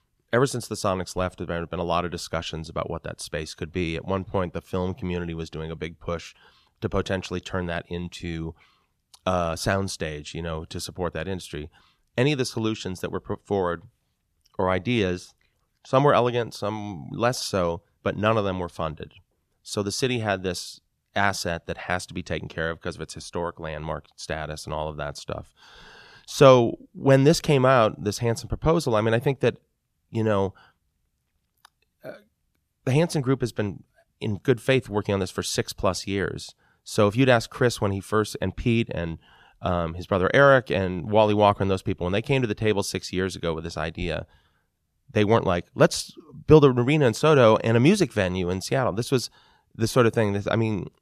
Ever since the Sonics left, there have been a lot of discussions about what that space could be. At one point, the film community was doing a big push to potentially turn that into a soundstage, you know, to support that industry. Any of the solutions that were put forward or ideas, some were elegant, some less so, but none of them were funded. So the city had this asset that has to be taken care of because of its historic landmark status and all of that stuff. So when this came out, this handsome proposal, I mean, I think that you know the hansen group has been in good faith working on this for six plus years so if you'd ask chris when he first and pete and um, his brother eric and wally walker and those people when they came to the table six years ago with this idea they weren't like let's build a arena in soto and a music venue in seattle this was the sort of thing i mean